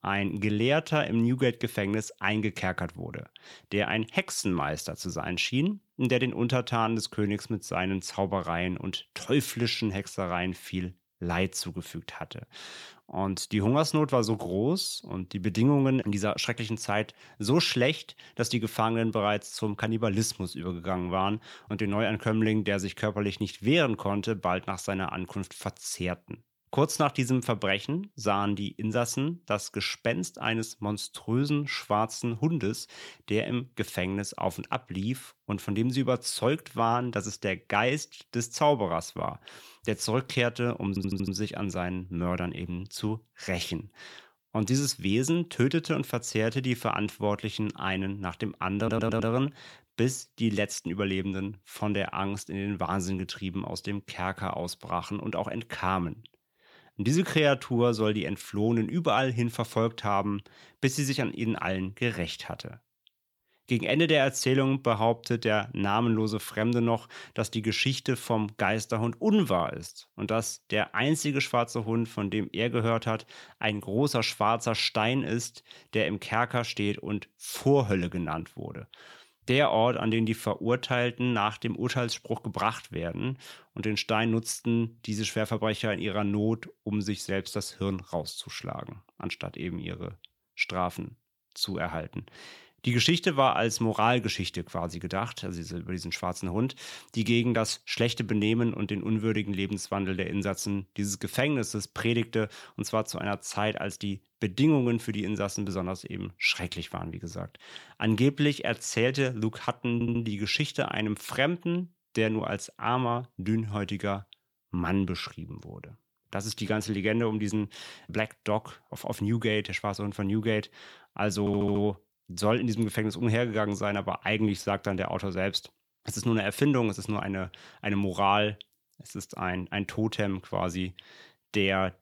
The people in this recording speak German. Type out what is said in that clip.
ein Gelehrter im Newgate Gefängnis eingekerkert wurde, der ein Hexenmeister zu sein schien und der den Untertanen des Königs mit seinen Zaubereien und teuflischen Hexereien fiel. Leid zugefügt hatte. Und die Hungersnot war so groß und die Bedingungen in dieser schrecklichen Zeit so schlecht, dass die Gefangenen bereits zum Kannibalismus übergegangen waren und den Neuankömmling, der sich körperlich nicht wehren konnte, bald nach seiner Ankunft verzehrten. Kurz nach diesem Verbrechen sahen die Insassen das Gespenst eines monströsen schwarzen Hundes, der im Gefängnis auf und ab lief und von dem sie überzeugt waren, dass es der Geist des Zauberers war, der zurückkehrte, um sich an seinen Mördern eben zu rächen. Und dieses Wesen tötete und verzehrte die Verantwortlichen einen nach dem anderen, bis die letzten Überlebenden von der Angst in den Wahnsinn getrieben aus dem Kerker ausbrachen und auch entkamen. Und diese Kreatur soll die Entflohenen überall hin verfolgt haben, bis sie sich an ihnen allen gerecht hatte. Gegen Ende der Erzählung behauptet der namenlose Fremde noch, dass die Geschichte vom Geisterhund unwahr ist und dass der einzige schwarze Hund, von dem er gehört hat, ein großer schwarzer Stein ist, der im Kerker steht und Vorhölle genannt wurde. Der Ort, an dem die Verurteilten nach dem Urteilsspruch gebracht werden. Und den Stein nutzten diese Schwerverbrecher in ihrer Not, um sich selbst das Hirn rauszuschlagen, anstatt eben ihre Strafen zu erhalten. Die Geschichte war als Moralgeschichte quasi gedacht, also diese, über diesen schwarzen Hund, die gegen das schlechte Benehmen und den unwürdigen Lebenswandel der Insassen dieses Gefängnisses predigte, und zwar zu einer Zeit, als die Bedingungen für die Insassen besonders eben schrecklich waren, wie gesagt. Angeblich erzählte Luke Hutton die Geschichte einem Fremden, der nur als armer, dünnhäutiger Mann beschrieben wurde. Das ist die ganze Legende um diesen Black Dog of Newgate, der schwarze Hund von Newgate. Also soll in diesem Gefängnis umhergegangen sein, aber eigentlich sagt dann der Autor selbst, es ist nur eine Erfindung, es ist nur eine, eine Moral, es ist ein, ein Totem quasi, der